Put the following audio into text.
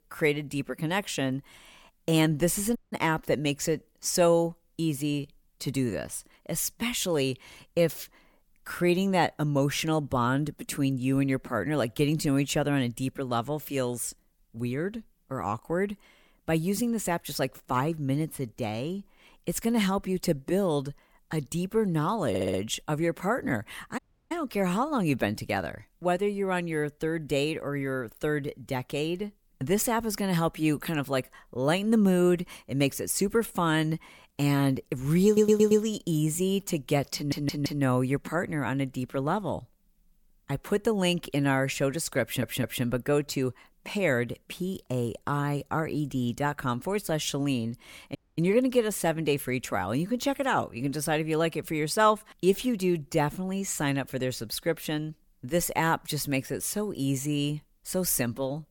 create a deeper connection. And this is an app that makes it so easy to do this. Especially if Creating that emotional bond between you and your partner, like getting to know each other on a deeper level, feels weird or awkward. By using this app just like five minutes a day, it's gonna help you to build a deeper knowledge of your partner. I don't care how long you've been together, whether you're on your third date or your third decade, this app is gonna help you kind of like lighten the mood. It makes it super fun and really easy to get to know your partner on a deeper level. I put the link in our show description, but go to paired, P A I R E com forward slash Shalene, and you're going to get a seven day free trial. You can check it out. You can decide if you like it for yourself. If you do, definitely sign up for their subscription. This app just makes it so easy, so simple